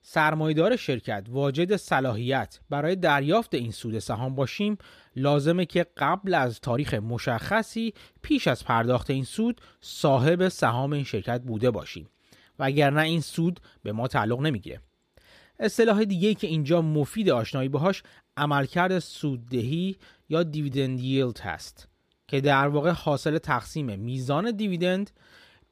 سرمایدار شرکت واجد صلاحیت برای دریافت این سود سهام باشیم لازمه که قبل از تاریخ مشخصی پیش از پرداخت این سود صاحب سهام این شرکت بوده باشیم و اگر نه این سود به ما تعلق نمیگیره اصطلاح دیگه که اینجا مفید آشنایی باهاش عملکرد سوددهی یا دیویدند ییلد هست که در واقع حاصل تقسیم میزان دیویدند